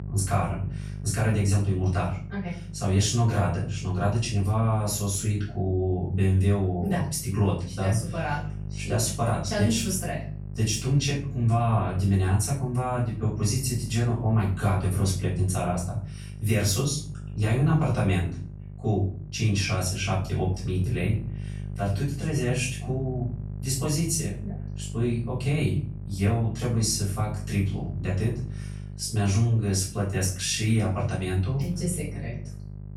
scară. În scară, de exemplu, e murdar. Okay. Sau ești în ogradă. și în ogradă cineva s-a osuit cu BMW-ul da. stiglod. Și da? te supărat. Și, și a supărat. Și atunci deci, frustrări. Deci tu începi cumva dimineața cumva de pe o poziție de genul Oh my God, eu vreau să plec din țara asta. Versus, iai un apartament cu 5, 6, 7, 8 mii de lei, dar tu te trezești cu dispoziție. Da? Și spui, ok... Eu trebuie să fac triplu de atât, să-mi ajung să plătesc și apartamentul. Aici e secretul